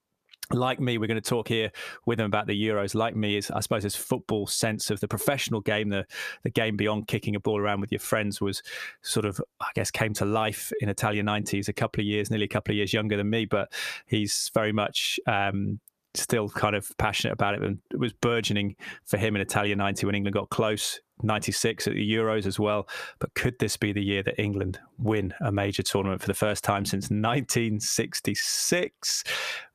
like me, we're going to talk here with him about the Euros. Like me, is I suppose his football sense of the professional game, the the game beyond kicking a ball around with your friends, was sort of I guess came to life in Italian nineties. A couple of years, nearly a couple of years younger than me, but he's very much. Um, still kind of passionate about it and it was burgeoning for him in Italian 90 when england got close 96 at the euros as well but could this be the year that england win a major tournament for the first time since 1966